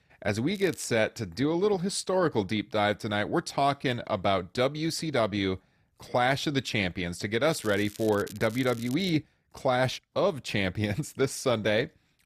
as we get set to do a little historical deep dive tonight. We're talking about WCW Clash of the Champions to get us ready for WWE clash of champions this sunday